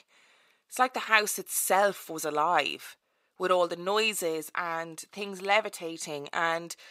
it's like the house itself was alive with all the noises and things levitating and